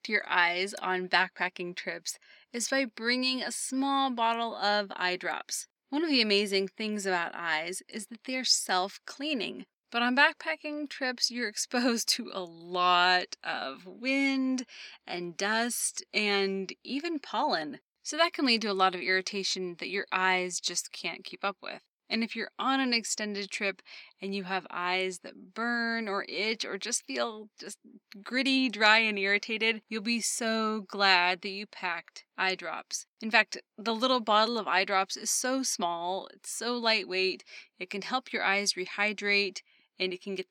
your eyes on backpacking trips is by bringing a small bottle of eye drops. One of the amazing things about eyes is that they are self-cleaning. But on backpacking trips, you're exposed to a lot of wind and dust and even pollen. So that can lead to a lot of irritation that your eyes just can't keep up with. And if you're on an extended trip and you have eyes that burn or itch or just feel just gritty, dry, and irritated, you'll be so glad that you packed eye drops. In fact, the little bottle of eye drops is so small, it's so lightweight, it can help your eyes rehydrate and it can get